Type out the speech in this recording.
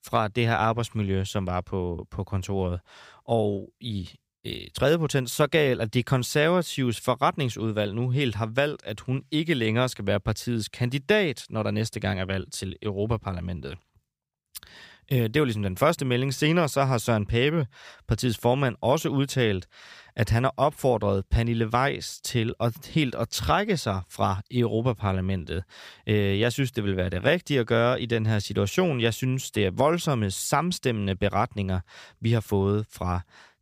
fra det her arbejdsmiljø, som var på, på kontoret. Og i 3. potent, så galt, at det konservatives forretningsudvalg nu helt har valgt, at hun ikke længere skal være partiets kandidat, når der næste gang er valg til Europaparlamentet. Det var ligesom den første melding. Senere så har Søren Pape, partiets formand, også udtalt, at han har opfordret Pernille Weiss til at helt at trække sig fra Europaparlamentet. Jeg synes, det vil være det rigtige at gøre i den her situation. Jeg synes, det er voldsomme samstemmende beretninger, vi har fået fra